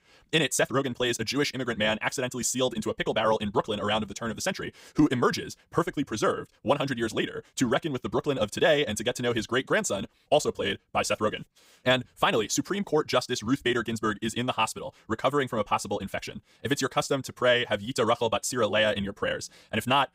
In it Seth Rogen plays a Jewish immigrant man accidentally sealed into a pickle barrel in Brooklyn around of the turn of the century who emerges perfectly preserved 100 years later to reckon with the Brooklyn of today and to get to know his great-grandson also played by Seth Rogen. And Finally, Supreme Court Justice Ruth Bader Ginsburg is in the hospital, recovering from a possible infection. If it's your custom to pray, have Yita Rachel Batsira Leah in your prayers. And if not,